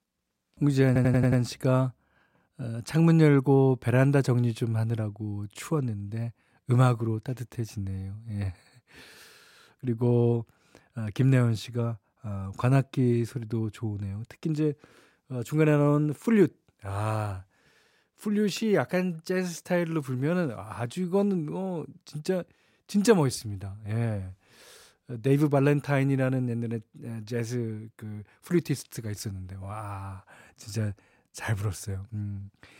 홍지현 씨가 어, 창문 열고 베란다 정리 좀 하느라고 추웠는데 음악으로 따뜻해지네요. 예. 그리고 어, 김내현 씨가 어, 관악기 소리도 좋네요. 으 특히 이제 어, 중간에 나온 풀류트, 플룻. 풀류트 아, 약간 재즈 스타일로 불면은 아주 이건는 뭐 진짜 진짜 멋있습니다. 예. 데이브 발렌타인이라는 옛날에 재즈 프리티스트가 그 있었는데, 와, 진짜 잘 불었어요. 음.